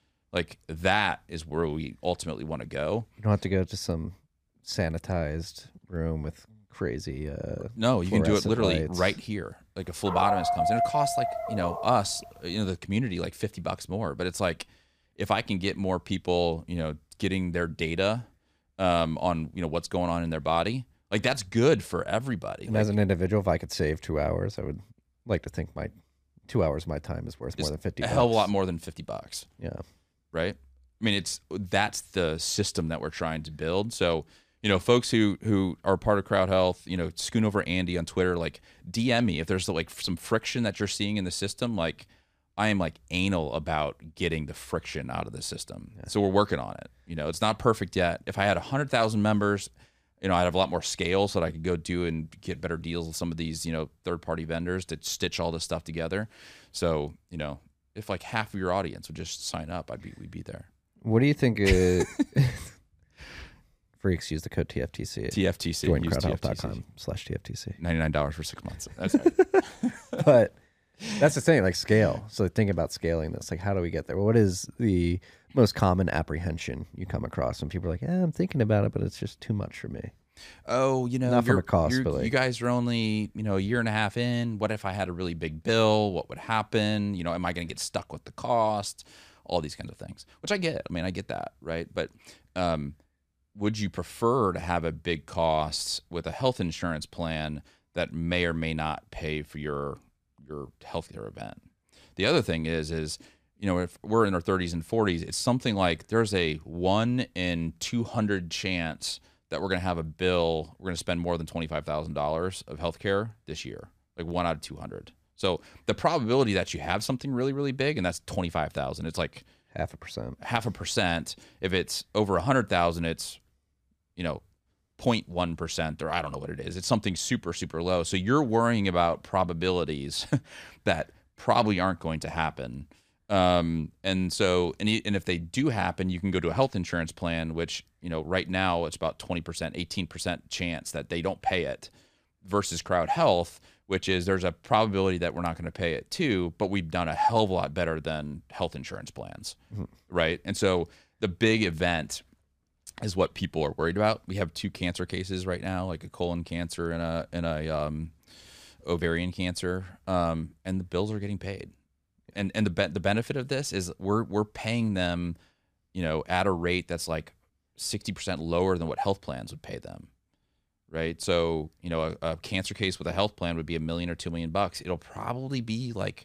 like that is where we ultimately want to go you don't have to go to some sanitized room with Crazy. uh No, you can do it literally lights. right here. Like a full bottomist comes, and it costs like you know us, you know the community, like fifty bucks more. But it's like if I can get more people, you know, getting their data um on you know what's going on in their body, like that's good for everybody and like, as an individual. If I could save two hours, I would like to think my two hours, of my time is worth more than fifty. Bucks. A hell of a lot more than fifty bucks. Yeah. Right. I mean, it's that's the system that we're trying to build. So. You know, folks who who are part of Crowd Health, you know, over Andy on Twitter, like DM me if there's like some friction that you're seeing in the system. Like, I am like anal about getting the friction out of the system. Yeah. So we're working on it. You know, it's not perfect yet. If I had hundred thousand members, you know, I'd have a lot more scale so that I could go do and get better deals with some of these you know third party vendors to stitch all this stuff together. So you know, if like half of your audience would just sign up, I'd be we'd be there. What do you think? Of- Freaks use the code TFTC. TFTC. slash TFTC. TFTC. $99 for six months. Okay. but that's the thing, like scale. So think about scaling this. Like, how do we get there? What is the most common apprehension you come across? And people are like, eh, I'm thinking about it, but it's just too much for me. Oh, you know, not for the cost, but like, you guys are only, you know, a year and a half in. What if I had a really big bill? What would happen? You know, am I going to get stuck with the cost? All these kinds of things, which I get. I mean, I get that, right? But, um, would you prefer to have a big cost with a health insurance plan that may or may not pay for your your healthier event? The other thing is, is you know, if we're in our 30s and 40s, it's something like there's a one in 200 chance that we're gonna have a bill, we're gonna spend more than twenty five thousand dollars of health care this year, like one out of 200. So the probability that you have something really really big and that's twenty five thousand, it's like half a percent. Half a percent. If it's over a hundred thousand, it's you know 0.1% or i don't know what it is it's something super super low so you're worrying about probabilities that probably aren't going to happen um, and so and, and if they do happen you can go to a health insurance plan which you know right now it's about 20% 18% chance that they don't pay it versus crowd health which is there's a probability that we're not going to pay it too but we've done a hell of a lot better than health insurance plans mm-hmm. right and so the big event is what people are worried about we have two cancer cases right now, like a colon cancer and a, and a um, ovarian cancer um, and the bills are getting paid and, and the be- the benefit of this is're we're, we're paying them you know at a rate that's like 60 percent lower than what health plans would pay them right So you know a, a cancer case with a health plan would be a million or two million bucks. it'll probably be like